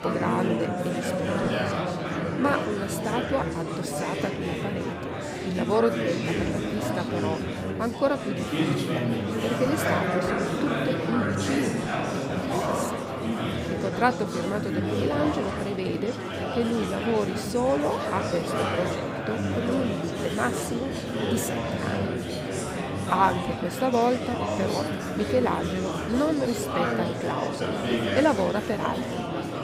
grande e dispendiosa, ma una statua addossata ad una parete. Il lavoro diventa per l'artista però ancora più difficile, perché le statue sono tutte più vicine e complesse. Il contratto firmato da Michelangelo prevede che lui lavori solo a questo progetto, con un limite massimo di sette anni. Anche questa volta, però, Michelangelo non rispetta le clausole e lavora per altri.